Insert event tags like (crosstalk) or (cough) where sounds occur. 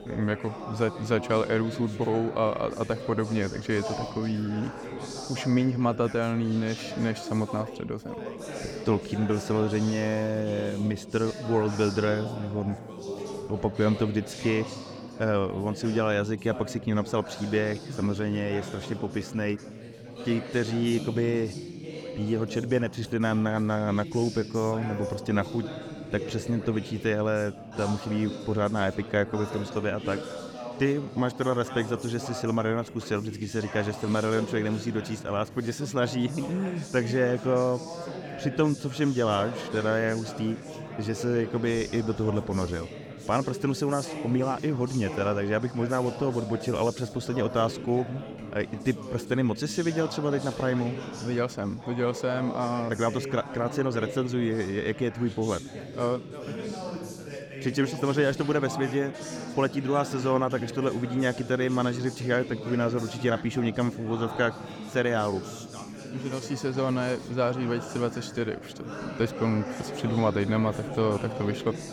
jako za, začal Eru s hudbou a, a, a, tak podobně, takže je to takový už méně hmatatelný než, než samotná středozem. Tak Tolkien byl samozřejmě mistr worldbuilder, on Opakujem to vždycky. Uh, on si udělal jazyky a pak si k ním napsal příběh. Samozřejmě je strašně popisný. Ti, kteří jakoby, jeho četbě nepřišli na na, na, na, kloup jako, nebo prostě na chuť, tak přesně to vyčíte, ale tam chybí pořádná epika jakoby, v tom slově a tak. Ty máš teda respekt za to, že jsi Silmarillion zkusil. Vždycky se říká, že Silmarillion člověk nemusí dočíst, ale aspoň, že se snaží. (laughs) Takže jako, při tom, co všem děláš, teda je hustý, že se i do tohohle ponořil. Pán Prstenu se u nás omílá i hodně teda, takže já bych možná od toho odbočil, ale přes poslední otázku, hmm. ty Prsteny moci si viděl třeba teď na Primu? Viděl jsem, viděl jsem a... Tak nám to zkra- krátce jenom zrecenzuj, jaký je tvůj pohled. Přičemž tak... Přičem, že to samozřejmě, až to bude ve světě, poletí druhá sezóna, tak až tohle uvidí nějaký tady manažeři v Čechách, tak tvůj názor určitě napíšou někam v uvozovkách a, seriálu. Ano. Myslím, že další sezóna je v září 2024, už to teď před dvěma týdnama, tak to, tak to vyšlo.